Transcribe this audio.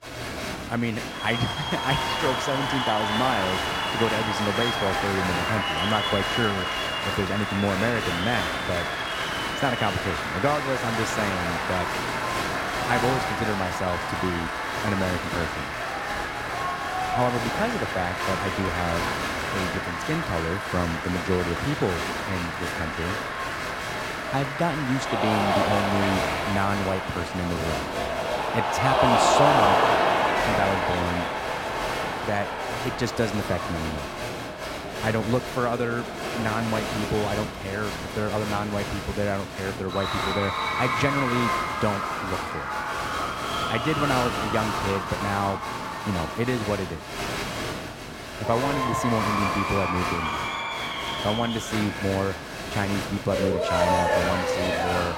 i mean I, I drove 17,000 miles to go to every single baseball stadium in the country i'm not quite sure if there's anything more american than that but it's not a competition regardless i'm just saying that i've always considered myself to be an american person however because of the fact that i do have a different skin color from the majority of people in this country I've gotten used to being the only non white person in the room. It's happened so much since I was born that it just doesn't affect me anymore. I don't look for other non white people. I don't care if there are other non white people there. I don't care if there are white people there. I generally don't look for it. I did when I was a young kid, but now, you know, it is what it is. If I wanted to see more Indian people, I'd move to India. If I wanted to see more Chinese people I'd move to China. If I wanted to see more